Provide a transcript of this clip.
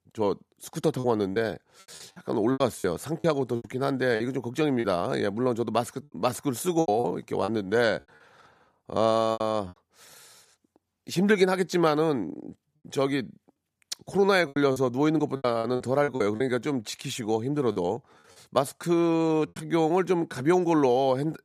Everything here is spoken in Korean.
저~ 스쿠터 타고 왔는데 약간 올라갔어요 상쾌하고 더 좋긴 한데 이거 좀 걱정입니다 예 물론 저도 마스크 마스크를 쓰고 이렇게 왔는데 아~ 어, 힘들긴 하겠지만은 저기 코로나에 걸려서 누워 있는 것보다는 덜할 거예요. 그러니까 좀 지키시고 힘들어도 마스크 착용을 좀 가벼운 걸로